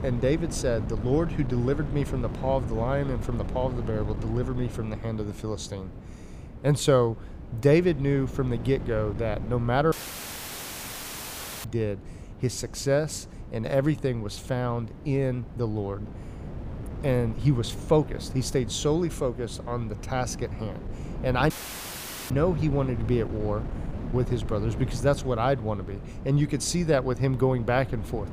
and David said the Lord who delivered me from the paw of the lion and from the paw of the bear will deliver me from the hand of the Philistine. And so David knew from the get-go that no matter did, his success and everything was found in the Lord. And he was focused. He stayed solely focused on the task at hand. And I know he wanted to be at war. With his brothers, because that's what I'd want to be. And you could see that with him going back and forth,